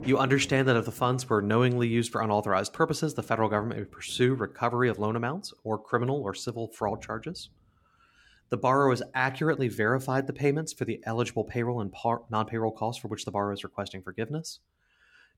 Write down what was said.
you understand that if the funds were knowingly used for unauthorized purposes the federal government would pursue recovery of loan amounts or criminal or civil fraud charges the borrower has accurately verified the payments for the eligible payroll and par- non-payroll costs for which the borrower is requesting forgiveness